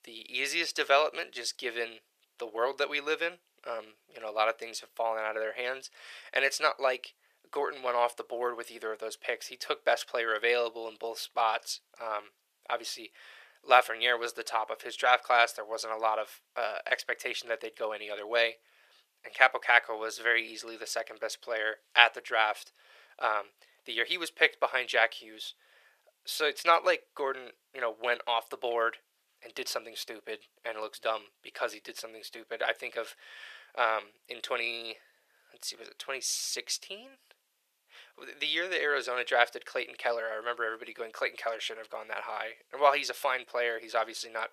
the easiest development just given the world that we live in um, you know a lot of things have fallen out of their hands and it's not like gorton went off the board with either of those picks he took best player available in both spots um, obviously Lafreniere was the top of his draft class there wasn't a lot of uh, expectation that they'd go any other way and capo was very easily the second best player at the draft um, the year he was picked behind Jack Hughes, so it's not like Gordon you know went off the board and did something stupid and it looks dumb because he did something stupid. I think of um, in 20 let's see was it 2016 The year that Arizona drafted Clayton Keller, I remember everybody going Clayton Keller shouldn't have gone that high, and while he's a fine player, he's obviously not